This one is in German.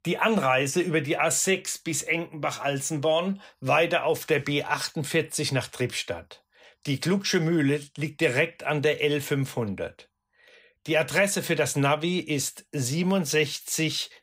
Die Anreise über die A6 bis Enkenbach-Alsenborn weiter auf der B48 nach Trippstadt. Die Klugsche Mühle liegt direkt an der L500. Die Adresse für das Navi ist 67